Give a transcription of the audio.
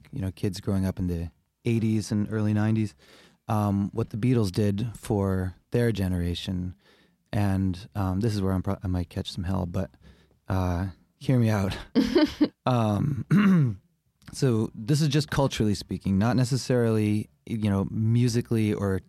you know kids growing up in the 80s and early 90s um what the beatles did for their generation and um this is where I'm pro- i might catch some hell but uh hear me out um So this is just culturally speaking, not necessarily you know, musically or